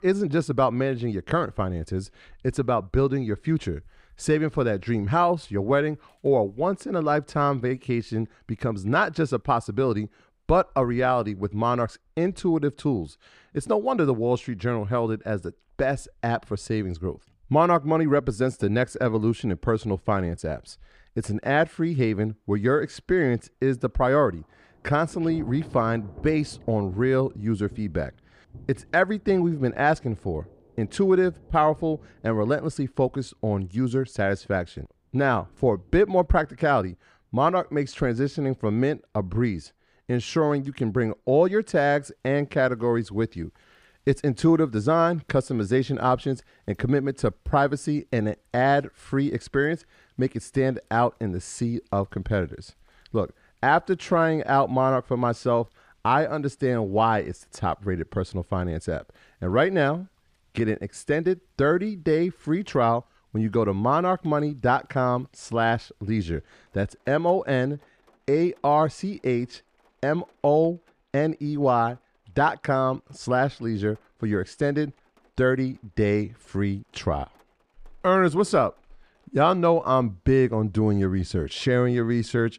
isn't just about managing your current finances, it's about building your future. Saving for that dream house, your wedding, or a once in a lifetime vacation becomes not just a possibility. But a reality with Monarch's intuitive tools. It's no wonder the Wall Street Journal held it as the best app for savings growth. Monarch Money represents the next evolution in personal finance apps. It's an ad free haven where your experience is the priority, constantly refined based on real user feedback. It's everything we've been asking for intuitive, powerful, and relentlessly focused on user satisfaction. Now, for a bit more practicality, Monarch makes transitioning from Mint a breeze ensuring you can bring all your tags and categories with you. Its intuitive design, customization options, and commitment to privacy and an ad-free experience make it stand out in the sea of competitors. Look, after trying out Monarch for myself, I understand why it's the top-rated personal finance app. And right now, get an extended 30-day free trial when you go to monarchmoney.com/leisure. That's M O N A R C H M O N E Y dot com slash leisure for your extended 30 day free trial. Earners, what's up? Y'all know I'm big on doing your research, sharing your research,